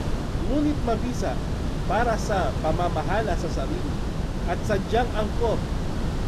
ngunit mabisa para sa pamamahala sa sarili at sadyang angkop